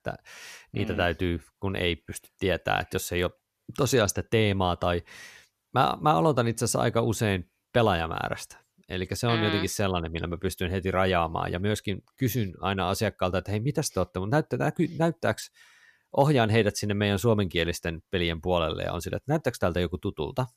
niitä mm. täytyy, kun ei pysty tietää, että jos ei ole tosiaan sitä teemaa, tai mä, mä aloitan itse asiassa aika usein pelaajamäärästä, eli se on mm. jotenkin sellainen, millä mä pystyn heti rajaamaan, ja myöskin kysyn aina asiakkaalta, että hei, mitäs te olette, mutta näyttää, näyttääkö, ohjaan heidät sinne meidän suomenkielisten pelien puolelle ja on sillä, että näyttääkö täältä joku tutulta mm.